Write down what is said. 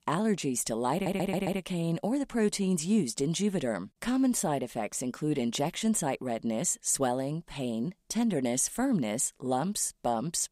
allergies to lidocaine or the proteins used in juvederm common side effects include injection site redness swelling pain tenderness firmness lumps bumps